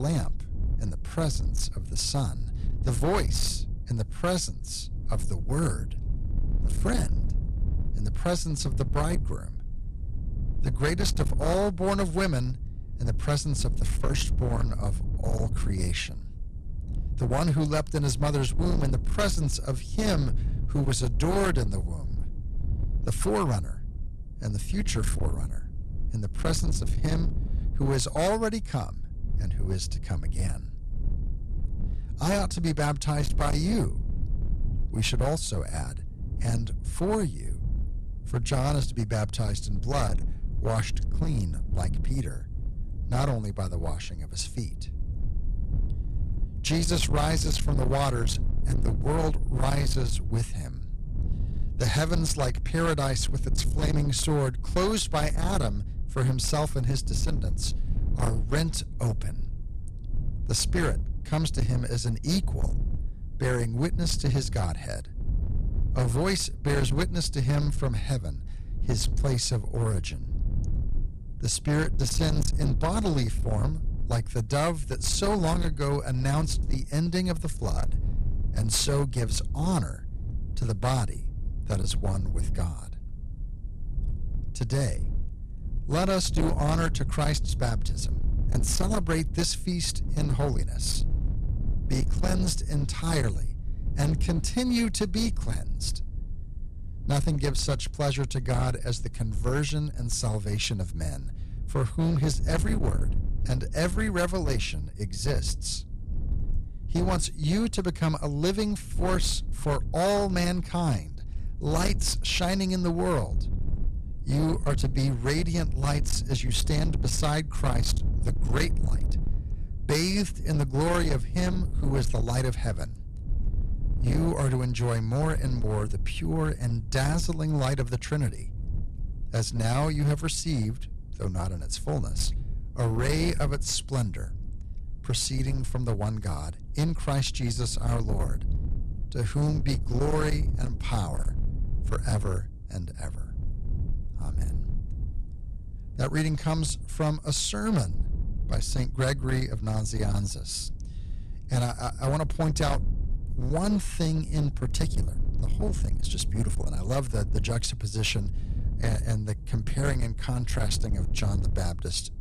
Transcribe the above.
lamp in the presence of the Son, the voice in the presence of the Word, the friend in the presence of the bridegroom, the greatest of all born of women in the presence of the firstborn of all creation, the one who leapt in his mother's womb in the presence of him who was adored in the womb, the forerunner and the future forerunner in the presence of him who is already come and who is to come again i ought to be baptized by you we should also add and for you for john is to be baptized in blood washed clean like peter not only by the washing of his feet jesus rises from the waters and the world rises with him the heavens, like paradise with its flaming sword, closed by Adam for himself and his descendants, are rent open. The Spirit comes to him as an equal, bearing witness to his Godhead. A voice bears witness to him from heaven, his place of origin. The Spirit descends in bodily form, like the dove that so long ago announced the ending of the flood, and so gives honor to the body. That is one with God. Today, let us do honor to Christ's baptism and celebrate this feast in holiness. Be cleansed entirely and continue to be cleansed. Nothing gives such pleasure to God as the conversion and salvation of men, for whom His every word and every revelation exists. He wants you to become a living force for all mankind. Lights shining in the world. You are to be radiant lights as you stand beside Christ, the great light, bathed in the glory of Him who is the light of heaven. You are to enjoy more and more the pure and dazzling light of the Trinity, as now you have received, though not in its fullness, a ray of its splendor, proceeding from the one God, in Christ Jesus our Lord, to whom be glory and power. Forever and ever. Amen. That reading comes from a sermon by St. Gregory of Nazianzus. And I, I want to point out one thing in particular. The whole thing is just beautiful. And I love the, the juxtaposition and, and the comparing and contrasting of John the Baptist